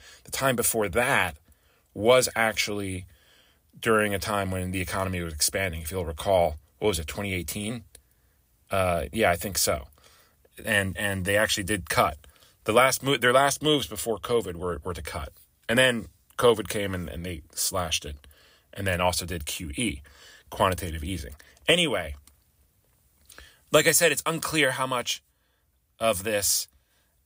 the time before that was actually during a time when the economy was expanding if you'll recall what was it 2018 uh, yeah i think so and, and they actually did cut the last move, their last moves before covid were, were to cut and then covid came and, and they slashed it and then also did qe quantitative easing anyway like i said it's unclear how much of this